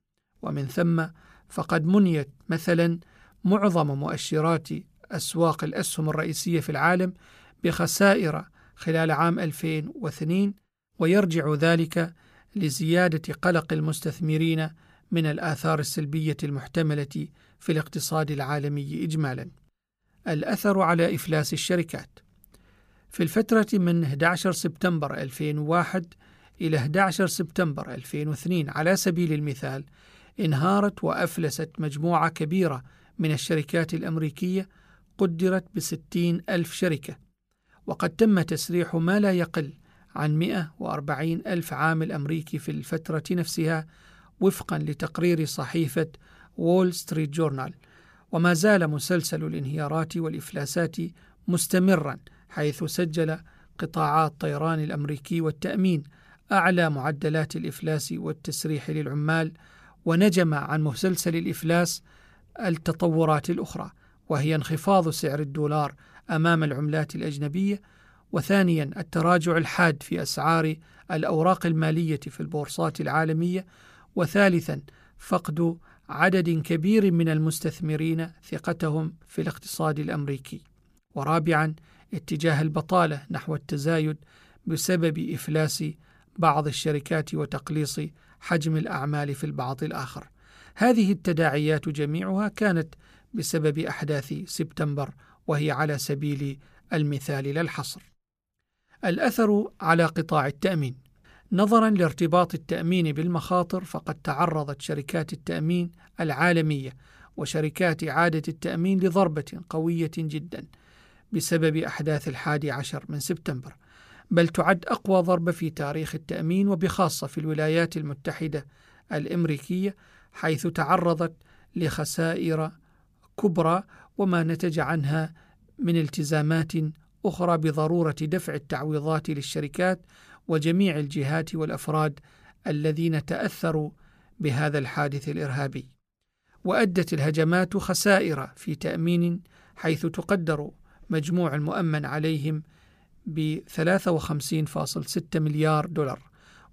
ومن ثم فقد منيت مثلا معظم مؤشرات أسواق الأسهم الرئيسية في العالم بخسائر خلال عام 2002 ويرجع ذلك لزيادة قلق المستثمرين من الآثار السلبية المحتملة في الاقتصاد العالمي إجمالا. الأثر على إفلاس الشركات في الفترة من 11 سبتمبر 2001 إلى 11 سبتمبر 2002 على سبيل المثال انهارت وأفلست مجموعة كبيرة من الشركات الامريكيه قدرت ب 60 الف شركه وقد تم تسريح ما لا يقل عن وأربعين الف عامل امريكي في الفتره نفسها وفقا لتقرير صحيفه وول ستريت جورنال وما زال مسلسل الانهيارات والافلاسات مستمرا حيث سجل قطاعات الطيران الامريكي والتامين اعلى معدلات الافلاس والتسريح للعمال ونجم عن مسلسل الافلاس التطورات الاخرى وهي انخفاض سعر الدولار امام العملات الاجنبيه، وثانيا التراجع الحاد في اسعار الاوراق الماليه في البورصات العالميه، وثالثا فقد عدد كبير من المستثمرين ثقتهم في الاقتصاد الامريكي، ورابعا اتجاه البطاله نحو التزايد بسبب افلاس بعض الشركات وتقليص حجم الاعمال في البعض الاخر. هذه التداعيات جميعها كانت بسبب أحداث سبتمبر وهي على سبيل المثال للحصر الأثر على قطاع التأمين نظرا لارتباط التأمين بالمخاطر فقد تعرضت شركات التأمين العالمية وشركات عادة التأمين لضربة قوية جدا بسبب أحداث الحادي عشر من سبتمبر بل تعد أقوى ضربة في تاريخ التأمين وبخاصة في الولايات المتحدة الأمريكية حيث تعرضت لخسائر كبرى وما نتج عنها من التزامات اخرى بضروره دفع التعويضات للشركات وجميع الجهات والافراد الذين تاثروا بهذا الحادث الارهابي. وادت الهجمات خسائر في تامين حيث تقدر مجموع المؤمن عليهم ب 53.6 مليار دولار